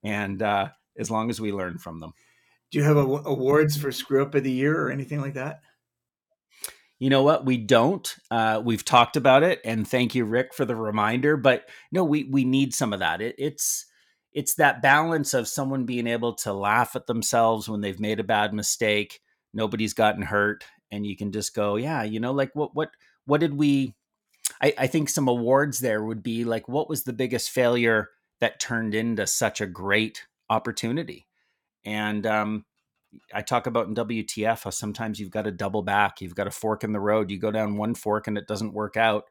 And, uh, as long as we learn from them. Do you have awards for screw up of the year or anything like that? You know what? We don't. Uh, we've talked about it and thank you, Rick, for the reminder, but no, we, we need some of that. It, it's, it's that balance of someone being able to laugh at themselves when they've made a bad mistake. Nobody's gotten hurt and you can just go, yeah, you know, like what, what, what did we, I, I think some awards there would be like, what was the biggest failure that turned into such a great, opportunity. And um, I talk about in WTF, sometimes you've got to double back, you've got a fork in the road, you go down one fork and it doesn't work out,